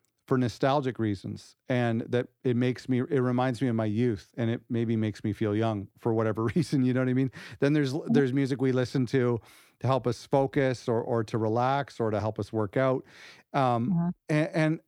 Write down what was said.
for nostalgic reasons and that it makes me, it reminds me of my youth and it maybe makes me feel young for whatever reason. You know what I mean? Then there's, mm-hmm. there's music we listen to to help us focus or, or to relax or to help us work out. Um, mm-hmm. and, and,